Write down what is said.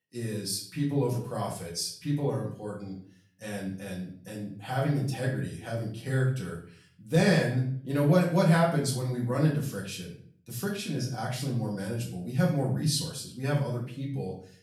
is people over profits. People are important and, and, and having integrity, having character. Then, you know, what, what happens when we run into friction? The friction is actually more manageable. We have more resources. We have other people